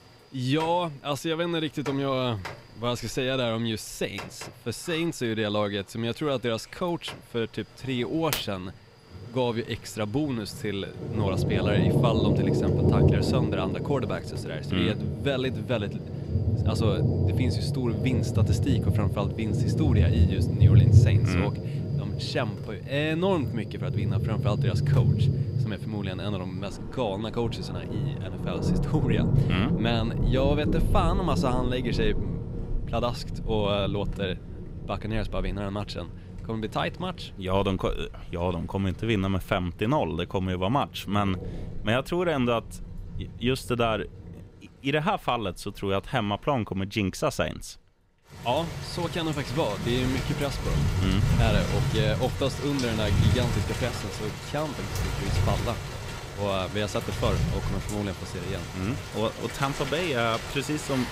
Ja, alltså jag vet inte riktigt om jag, vad jag ska säga där om ju Saints För Saints är ju det laget som, jag tror att deras coach för typ tre år sedan gav ju extra bonus till några spelare ifall de till exempel tacklar sönder andra quarterbacks och sådär, så, där. så mm. det är ett väldigt, väldigt Alltså, det finns ju stor vinststatistik och framförallt vinsthistoria i just New Orleans Saints mm. och de kämpar ju enormt mycket för att vinna, framförallt deras coach, som är förmodligen en av de mest galna coacherna i NFLs historia. Mm. Men jag vet inte fan om alltså han lägger sig pladaskt och låter Buccaneers bara vinna den matchen. Kommer det bli tight match? Ja de, kom, ja, de kommer inte vinna med 50-0, det kommer ju vara match, men, men jag tror ändå att just det där, i det här fallet så tror jag att hemmaplan kommer jinxa Saints Ja, så kan det faktiskt vara. Det är mycket press på dem, mm. är det, och oftast under den här gigantiska pressen så kan faktiskt Drewbreeze falla Och vi har satt det förr, och kommer förmodligen få se det igen mm. och, och Tampa Bay precis som,